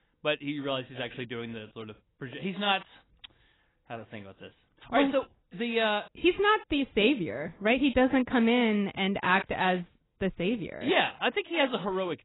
but he realizes he's actually doing the sort of he's not I don't think about this. Alright, well, so the uh He's not the savior, right? He doesn't come in and act as the savior. Yeah. I think he has a heroic